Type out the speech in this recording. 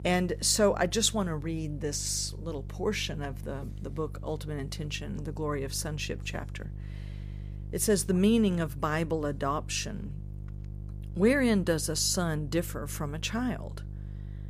And so I just want to read this little portion of the, the book Ultimate Intention, The Glory of Sonship chapter. It says the meaning of Bible adoption. Wherein does a son differ from a child?